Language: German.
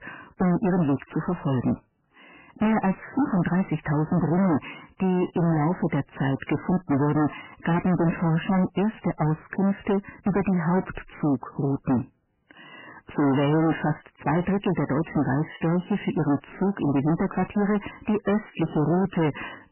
um ihren Weg zu verfolgen. Mehr als 35.000 Ringe, die im Laufe der Zeit gefunden wurden, gaben den Forschern erste Auskünfte über die Hauptzugrouten. So wählen fast zwei Drittel der deutschen Weißstörche für ihren Zug in die Winterquartiere die östliche Route